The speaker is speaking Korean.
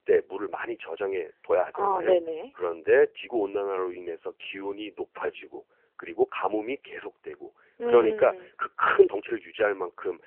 물을 많이 저장해둬야 하잖아요 아, 그런데 지구 온난화로 인해서 기온이 높아지고 그리고 가뭄이 계속되고 그러니까 음. 그큰 덩치를 유지할 만큼